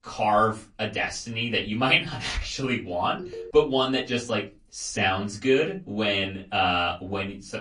carve a destiny that you might not actually want, but one that just like sounds good when uh when so,